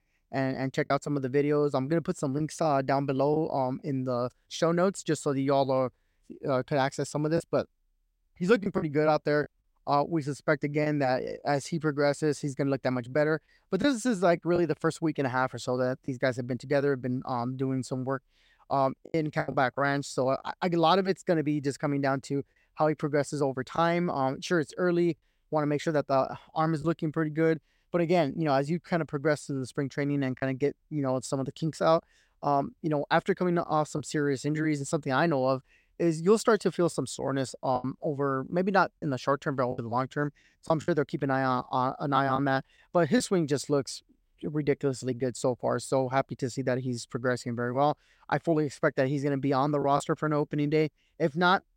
and, and check out some of the videos i'm gonna put some links uh, down below um, in the show notes just so that y'all uh, uh, could access some of this but he's looking pretty good out there uh, we suspect again that as he progresses he's gonna look that much better but this is like really the first week and a half or so that these guys have been together have been um, doing some work um, in camelback ranch so I, I, a lot of it's going to be just coming down to how he progresses over time um, sure it's early want to make sure that the arm is looking pretty good but again you know as you kind of progress in the spring training and kind of get you know some of the kinks out um, you know after coming off some serious injuries and something i know of is you'll start to feel some soreness Um, over maybe not in the short term but over the long term so i'm sure they'll keep an eye on, on an eye on that but his swing just looks ridiculously good so far so happy to see that he's progressing very well i fully expect that he's going to be on the roster for an opening day if not